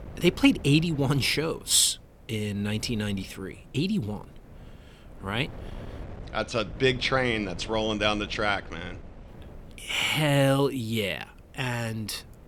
They played 81 shows in 1993. 81, right? That's a big train that's rolling down the track, man. Hell yeah. And